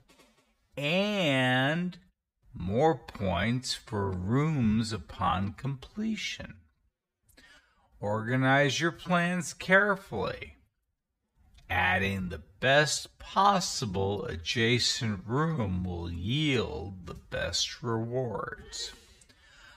and more points for rooms upon completion. Organize your plans carefully. Adding the best possible adjacent room will yield the best rewards.